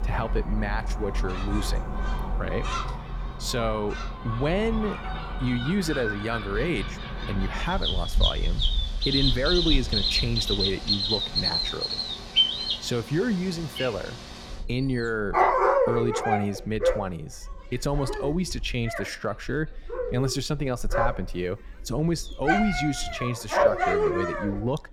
to help it match what you're losing. Right. So when you use it as a younger age and you haven't lost volume, it invariably is going to change the way that you look naturally. So if you're using filler in your Early 20s, mid 20s, it's almost always to change the structure. Unless there's something else that's happened to you, it's almost always used to change the structure of the way that you look